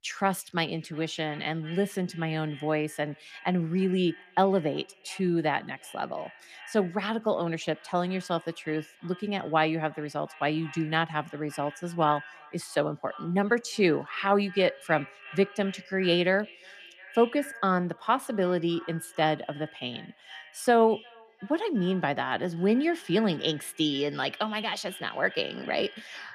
trust my intuition and listen to my own voice and and really elevate to that next level so radical ownership telling yourself the truth looking at why you have the results why you do not have the results as well is so important number 2 how you get from victim to creator focus on the possibility instead of the pain so what i mean by that is when you're feeling angsty and like oh my gosh it's not working right